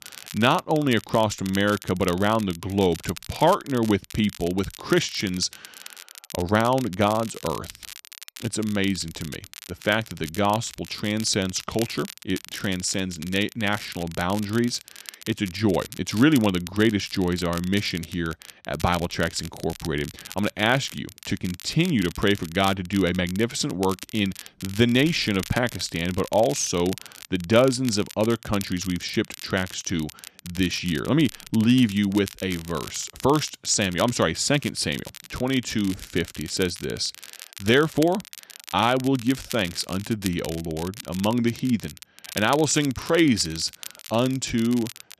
not only across America, but around the globe to partner with people, with Christians around God's earth. It's amazing to me the fact that the gospel transcends culture it transcends na- national boundaries it's a joy it's really one of the greatest joys of our mission here at bible tracks incorporated i'm going to ask you to continue to pray for god to do a magnificent work in the nation of pakistan but also the dozens of other countries we've shipped tracks to this year let me leave you with a verse first samuel i'm sorry second samuel 2250 says this therefore I will give thanks unto thee, O Lord, among the heathen, and I will sing praises unto